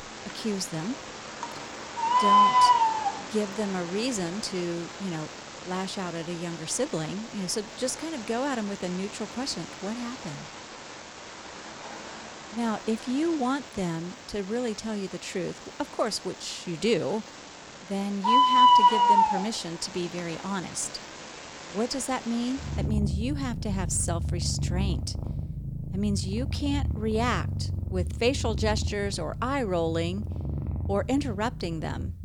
accuse them don't give them a reason to you know lash out at a younger sibling you know so just kind of go at them with a neutral question what happened now if you want them to really tell you the truth of course which you do then you have to give them permission to be very honest. What does that mean? That means you have to have self restraint. That means you can't react with facial gestures or eye rolling or interrupting them.